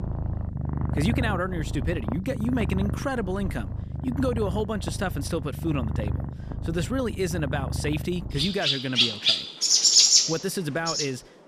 cuz you can out-earn your stupidity. You get you make an incredible income. You can go do a whole bunch of stuff and still put food on the table. So this really isn't about safety cuz you guys are going to be okay. What this is about is